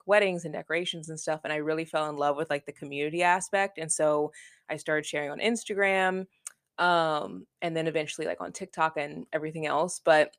weddings and decorations and stuff and i really fell in love with like the community aspect and so i started sharing on instagram um and then eventually like on tiktok and everything else but